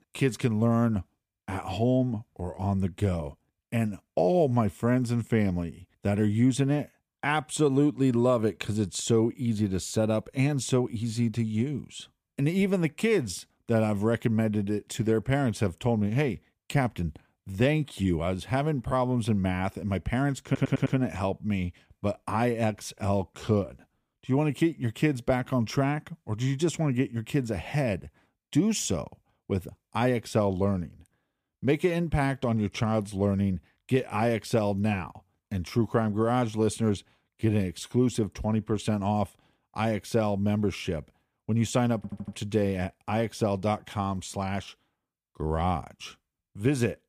kids can learn at home or on the go. And all my friends and family that are using it absolutely love it because it's so easy to set up and so easy to use. And even the kids that I've recommended it to their parents have told me, hey, Captain, thank you. I was having problems in math and my parents couldn't help me, but IXL could. Do you want to get your kids back on track or do you just want to get your kids ahead? Do so with IXL Learning. Make an impact on your child's learning. Get IXL now, and True Crime Garage listeners get an exclusive twenty percent off IXL membership when you sign up today at ixl.com/garage. Visit